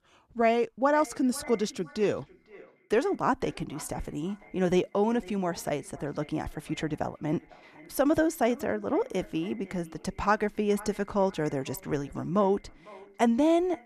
Ray, what else can the school district do? There's a lot they can do, Stephanie. You know, they own a few more sites that they're looking at for future development. Some of those sites are a little iffy because the topography is difficult or they're just really remote. And then